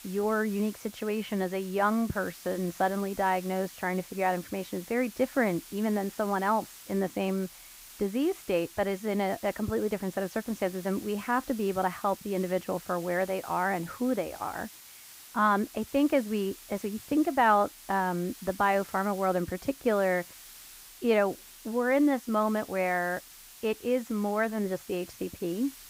your unique situation as a young person suddenly diagnosed, trying to figure out information is very different, even than someone else in the same. Disease state, but is in a, a completely different set of circumstances, and we have to be able to help the individual for where they are and who they are. Um, I think as we as we think about um, the biopharma world in particular, you know, we're in this moment where it is more than just the HCP